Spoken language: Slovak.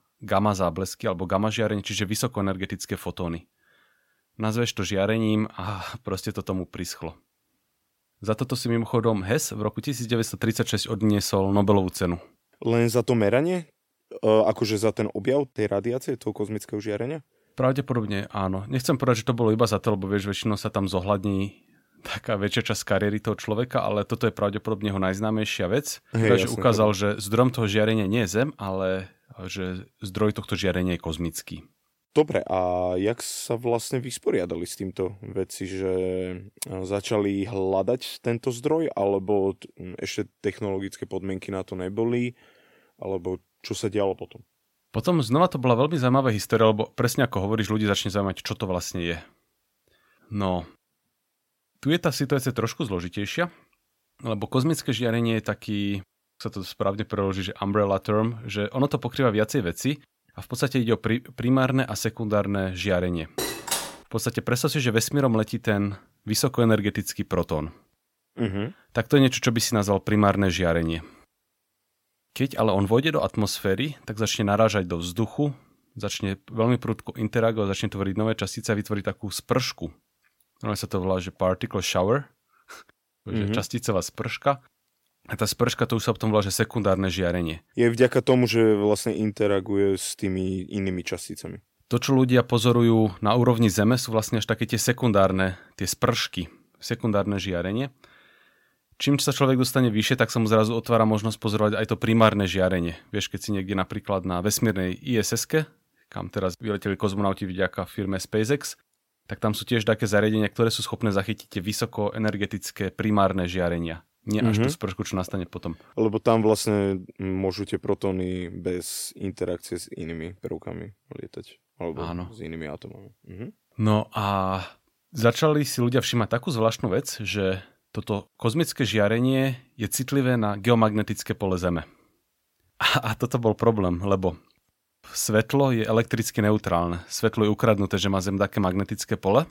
gamma záblesky, alebo gamma žiarenie, čiže vysokoenergetické fotóny. Nazveš to žiarením a proste to tomu prischlo. Za toto si mimochodom Hess v roku 1936 odniesol Nobelovú cenu. Len za to meranie? E, akože za ten objav tej radiácie, toho kozmického žiarenia? Pravdepodobne áno. Nechcem povedať, že to bolo iba za to, lebo vieš, väčšinou sa tam zohľadní taká väčšia časť kariéry toho človeka, ale toto je pravdepodobne jeho najznámejšia vec. Takže ukázal, že zdrojom toho žiarenia nie je Zem, ale že zdroj tohto žiarenia je kozmický. Dobre, a jak sa vlastne vysporiadali s týmto veci, že začali hľadať tento zdroj, alebo ešte technologické podmienky na to neboli, alebo čo sa dialo potom? Potom znova to bola veľmi zaujímavá história, lebo presne ako hovoríš, ľudí začne zaujímať, čo to vlastne je. No, tu je tá situácia trošku zložitejšia, lebo kozmické žiarenie je taký, ak sa to správne preloží, že umbrella term, že ono to pokrýva viacej veci, a v podstate ide o prí, primárne a sekundárne žiarenie. V podstate si, že vesmírom letí ten vysokoenergetický protón. Uh -huh. Tak to je niečo, čo by si nazval primárne žiarenie. Keď ale on vojde do atmosféry, tak začne narážať do vzduchu, začne veľmi prudko interagovať, začne tvoriť nové častice a vytvoriť takú spršku. Volá sa to volá, že Particle Shower. Uh -huh. Časticová sprška. A tá sprška to už sa potom tom že sekundárne žiarenie. Je vďaka tomu, že vlastne interaguje s tými inými časticami. To, čo ľudia pozorujú na úrovni Zeme, sú vlastne až také tie sekundárne, tie spršky, sekundárne žiarenie. Čím sa človek dostane vyššie, tak sa mu zrazu otvára možnosť pozorovať aj to primárne žiarenie. Vieš, keď si niekde napríklad na vesmírnej ISS, kam teraz vyleteli kozmonauti vďaka firme SpaceX, tak tam sú tiež také zariadenia, ktoré sú schopné zachytiť tie vysokoenergetické primárne žiarenia. Nie až to mm -hmm. spresku, čo nastane potom. Lebo tam vlastne môžu tie protóny bez interakcie s inými prvkami lietať. Alebo Áno. s inými atómami. Mm -hmm. No a začali si ľudia všímať takú zvláštnu vec, že toto kozmické žiarenie je citlivé na geomagnetické pole Zeme. A toto bol problém, lebo svetlo je elektricky neutrálne. Svetlo je ukradnuté, že má Zem také magnetické pole